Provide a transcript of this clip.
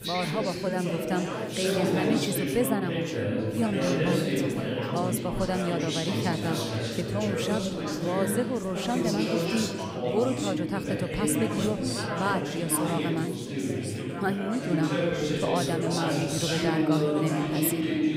بارها با خودم گفتم قید همه چیزو بزنم و بیام دنبالت باز با خودم یادآوری کردم که تو اون شب واضح و روشن به من گفتی برو تاج و تخت تو پس بگیر و بعد بیا سراغ من من میدونم تو آدم معمولی رو به درگاهت نمیپذیری